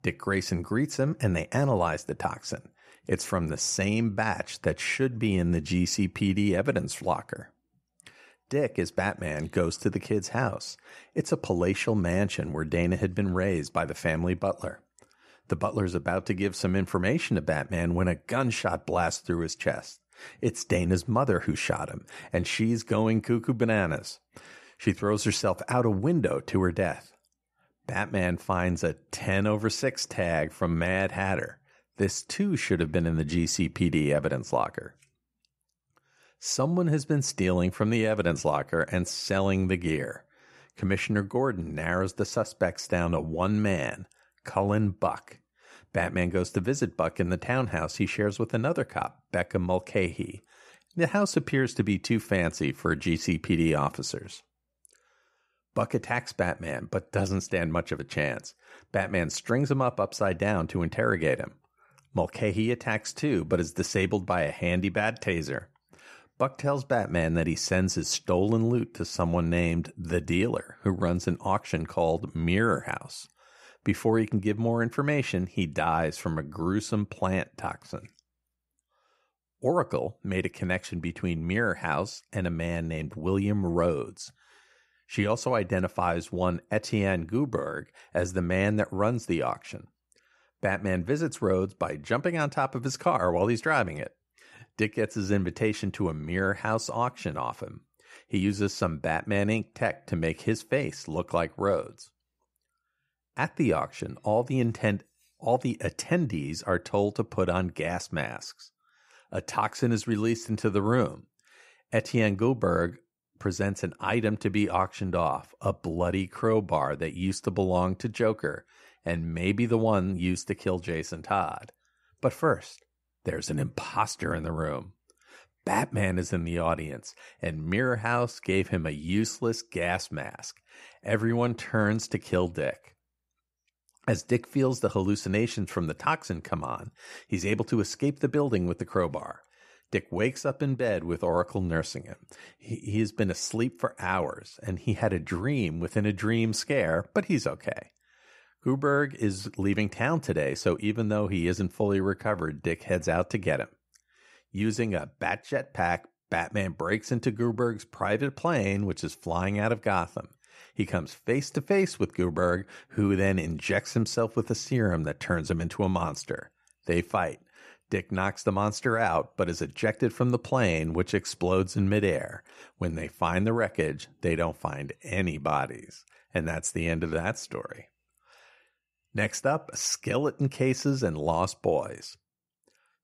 Dick Grayson greets him and they analyze the toxin. It's from the same batch that should be in the GCPD evidence locker. Dick, as Batman, goes to the kid's house. It's a palatial mansion where Dana had been raised by the family butler. The butler's about to give some information to Batman when a gunshot blasts through his chest. It's Dana's mother who shot him, and she's going cuckoo bananas. She throws herself out a window to her death. Batman finds a 10 over 6 tag from Mad Hatter. This too should have been in the GCPD evidence locker. Someone has been stealing from the evidence locker and selling the gear. Commissioner Gordon narrows the suspects down to one man. Cullen Buck. Batman goes to visit Buck in the townhouse he shares with another cop, Becca Mulcahy. The house appears to be too fancy for GCPD officers. Buck attacks Batman, but doesn't stand much of a chance. Batman strings him up upside down to interrogate him. Mulcahy attacks too, but is disabled by a handy bad taser. Buck tells Batman that he sends his stolen loot to someone named The Dealer, who runs an auction called Mirror House before he can give more information he dies from a gruesome plant toxin oracle made a connection between mirror house and a man named william rhodes she also identifies one etienne guberg as the man that runs the auction batman visits rhodes by jumping on top of his car while he's driving it dick gets his invitation to a mirror house auction off him he uses some batman ink tech to make his face look like rhodes at the auction, all the intent, all the attendees are told to put on gas masks. A toxin is released into the room. Etienne Goberg presents an item to be auctioned off, a bloody crowbar that used to belong to Joker, and maybe the one used to kill Jason Todd. But first, there's an imposter in the room. Batman is in the audience, and Mirror House gave him a useless gas mask. Everyone turns to kill Dick. As Dick feels the hallucinations from the toxin come on, he's able to escape the building with the crowbar. Dick wakes up in bed with Oracle nursing him. He, he has been asleep for hours, and he had a dream within a dream scare, but he's okay. Guberg is leaving town today, so even though he isn't fully recovered, Dick heads out to get him using a batjet pack. Batman breaks into Guberg's private plane, which is flying out of Gotham he comes face to face with gooberg who then injects himself with a serum that turns him into a monster they fight dick knocks the monster out but is ejected from the plane which explodes in midair when they find the wreckage they don't find any bodies and that's the end of that story next up skeleton cases and lost boys